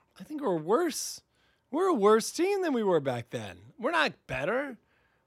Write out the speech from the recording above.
I think we're worse. We're a worse team than we were back then. We're not better.